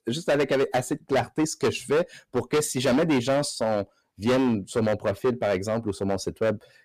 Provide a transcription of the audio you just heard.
juste avec, avec assez de clarté ce que je fais pour que si jamais des gens sont viennent sur mon profil, par exemple, ou sur mon site web,